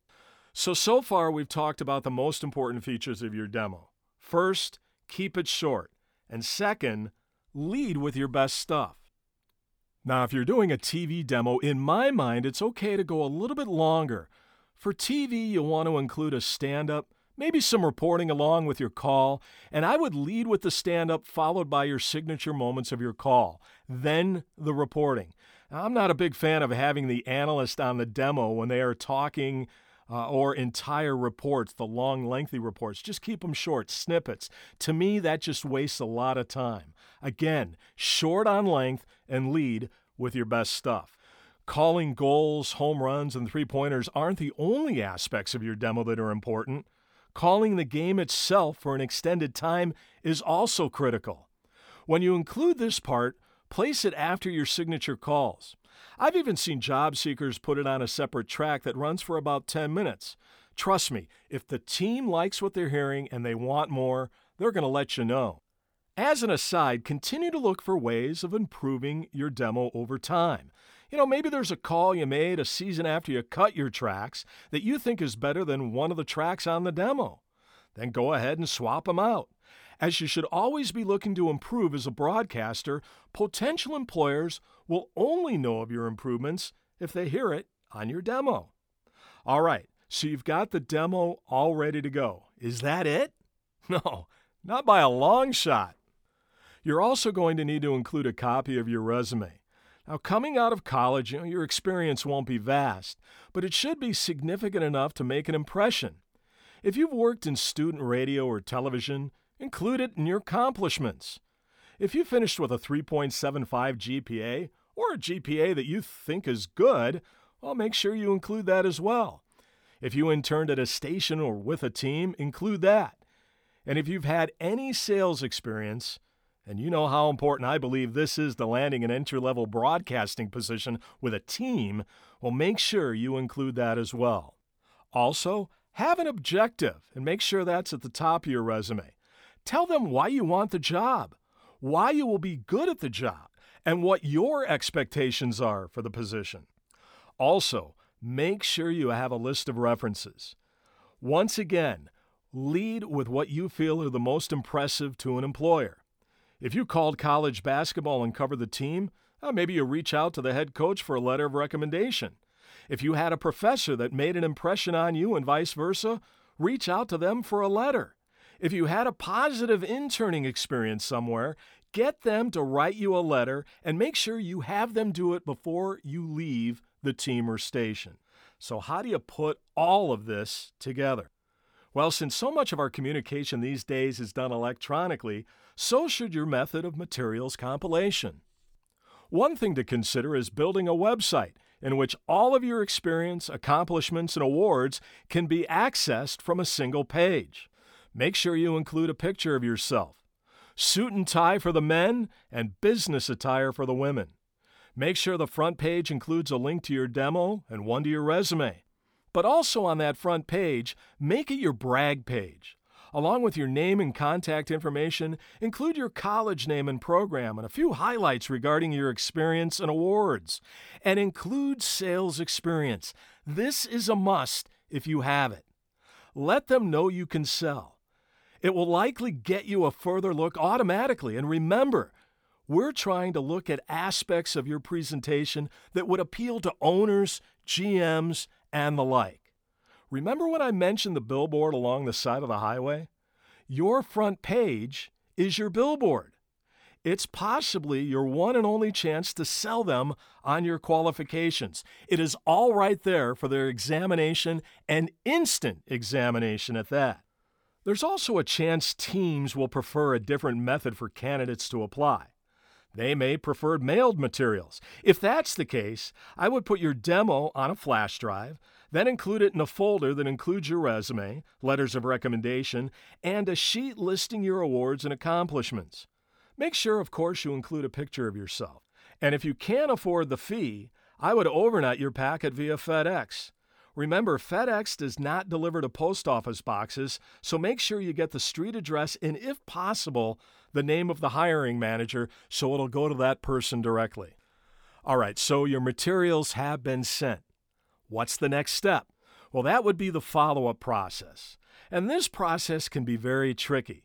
So, so far, we've talked about the most important features of your demo. First, keep it short. And second, lead with your best stuff. Now, if you're doing a TV demo, in my mind, it's okay to go a little bit longer. For TV, you'll want to include a stand up. Maybe some reporting along with your call. And I would lead with the stand up followed by your signature moments of your call. Then the reporting. Now, I'm not a big fan of having the analyst on the demo when they are talking uh, or entire reports, the long, lengthy reports. Just keep them short, snippets. To me, that just wastes a lot of time. Again, short on length and lead with your best stuff. Calling goals, home runs, and three pointers aren't the only aspects of your demo that are important. Calling the game itself for an extended time is also critical. When you include this part, place it after your signature calls. I've even seen job seekers put it on a separate track that runs for about 10 minutes. Trust me, if the team likes what they're hearing and they want more, they're going to let you know. As an aside, continue to look for ways of improving your demo over time. You know, maybe there's a call you made a season after you cut your tracks that you think is better than one of the tracks on the demo. Then go ahead and swap them out. As you should always be looking to improve as a broadcaster, potential employers will only know of your improvements if they hear it on your demo. Alright, so you've got the demo all ready to go. Is that it? No, not by a long shot you're also going to need to include a copy of your resume now coming out of college you know, your experience won't be vast but it should be significant enough to make an impression if you've worked in student radio or television include it in your accomplishments if you finished with a 3.75 gpa or a gpa that you think is good i well, make sure you include that as well if you interned at a station or with a team include that and if you've had any sales experience and you know how important I believe this is to landing an entry level broadcasting position with a team. Well, make sure you include that as well. Also, have an objective and make sure that's at the top of your resume. Tell them why you want the job, why you will be good at the job, and what your expectations are for the position. Also, make sure you have a list of references. Once again, lead with what you feel are the most impressive to an employer. If you called college basketball and covered the team, maybe you reach out to the head coach for a letter of recommendation. If you had a professor that made an impression on you and vice versa, reach out to them for a letter. If you had a positive interning experience somewhere, get them to write you a letter and make sure you have them do it before you leave the team or station. So, how do you put all of this together? Well, since so much of our communication these days is done electronically, so should your method of materials compilation. One thing to consider is building a website in which all of your experience, accomplishments, and awards can be accessed from a single page. Make sure you include a picture of yourself, suit and tie for the men, and business attire for the women. Make sure the front page includes a link to your demo and one to your resume. But also on that front page, make it your brag page. Along with your name and contact information, include your college name and program and a few highlights regarding your experience and awards. And include sales experience. This is a must if you have it. Let them know you can sell. It will likely get you a further look automatically. And remember, we're trying to look at aspects of your presentation that would appeal to owners, GMs, and the like. Remember when I mentioned the billboard along the side of the highway? Your front page is your billboard. It's possibly your one and only chance to sell them on your qualifications. It is all right there for their examination, an instant examination at that. There's also a chance teams will prefer a different method for candidates to apply. They may prefer mailed materials. If that's the case, I would put your demo on a flash drive, then include it in a folder that includes your resume, letters of recommendation, and a sheet listing your awards and accomplishments. Make sure, of course, you include a picture of yourself. And if you can't afford the fee, I would overnight your packet via FedEx. Remember, FedEx does not deliver to post office boxes, so make sure you get the street address and, if possible, the name of the hiring manager so it'll go to that person directly. Alright, so your materials have been sent. What's the next step? Well, that would be the follow up process. And this process can be very tricky.